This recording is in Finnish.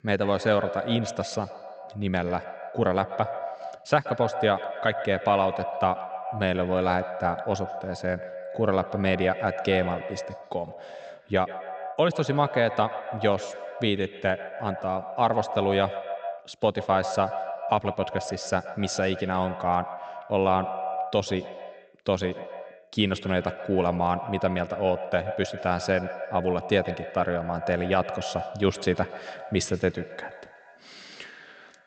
meitä voi seurata Instassa nimellä kuraläppä. Sähköpostia, kaikkea palautetta meille voi lähettää osoitteeseen kuraläppämedia.gmail.com. Ja olisi tosi makeeta, jos viititte antaa arvosteluja Spotifyssa, Apple Podcastissa, missä ikinä onkaan. Ollaan tosi, tosi kiinnostuneita kuulemaan, mitä mieltä olette. Pystytään sen avulla tietenkin tarjoamaan teille jatkossa just siitä, mistä te tykkäätte.